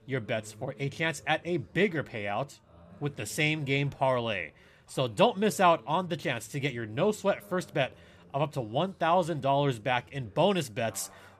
your bets for a chance at a bigger payout with the same game parlay. So don't miss out on the chance to get your no sweat first bet of up to $1,000 back in bonus bets